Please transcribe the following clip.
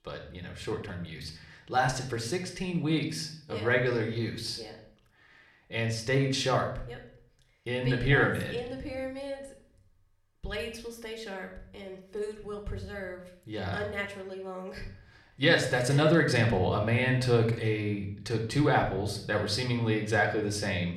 but you know, short term use, lasted for 16 weeks of yeah. regular use, yeah, and stayed sharp. Yep. In because the pyramid. In the pyramids. Blades will stay sharp and food will preserve yeah. unnaturally long. yes, that's another example. A man took a took two apples that yeah. were seemingly exactly the same,